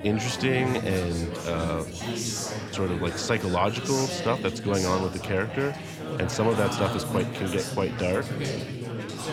interesting and uh sort of like psychological stuff that's going on with the character mm-hmm. and some of that stuff is quite can get quite dark